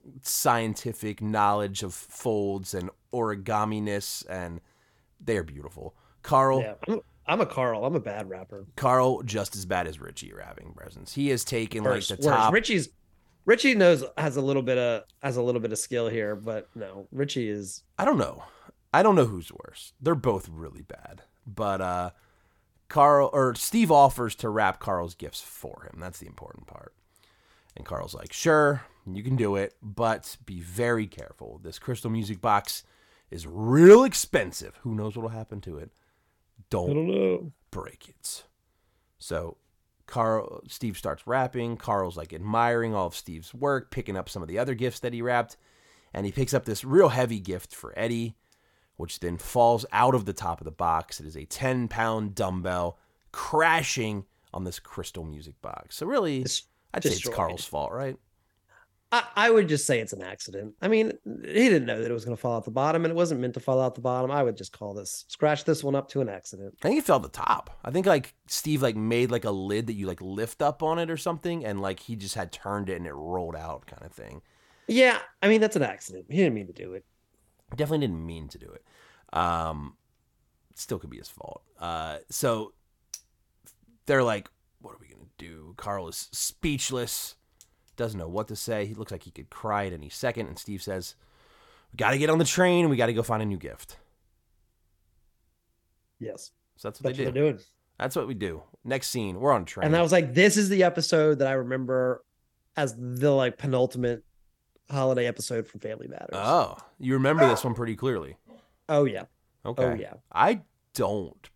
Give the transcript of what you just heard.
scientific knowledge of folds and origaminess and they're beautiful. Carl yeah. I'm a Carl. I'm a bad rapper. Carl just as bad as Richie Raving presents. He has taken First, like the worst. top. Richie's Richie knows has a little bit of has a little bit of skill here, but no. Richie is I don't know. I don't know who's worse. They're both really bad. But uh Carl or Steve offers to wrap Carl's gifts for him. That's the important part. And Carl's like, sure, you can do it, but be very careful. This crystal music box is real expensive. Who knows what'll happen to it? don't, don't know. break it so carl steve starts rapping carl's like admiring all of steve's work picking up some of the other gifts that he wrapped and he picks up this real heavy gift for eddie which then falls out of the top of the box it is a 10 pound dumbbell crashing on this crystal music box so really it's i'd destroyed. say it's carl's fault right I, I would just say it's an accident i mean he didn't know that it was going to fall out the bottom and it wasn't meant to fall out the bottom i would just call this scratch this one up to an accident i think it fell at the top i think like steve like made like a lid that you like lift up on it or something and like he just had turned it and it rolled out kind of thing yeah i mean that's an accident he didn't mean to do it definitely didn't mean to do it, um, it still could be his fault uh, so they're like what are we going to do carl is speechless doesn't know what to say. He looks like he could cry at any second. And Steve says, we got to get on the train we got to go find a new gift. Yes. So that's what that's they what do. That's what we do. Next scene, we're on a train. And I was like, this is the episode that I remember as the like penultimate holiday episode from Family Matters. Oh, you remember ah. this one pretty clearly. Oh yeah. Okay. Oh yeah. I don't,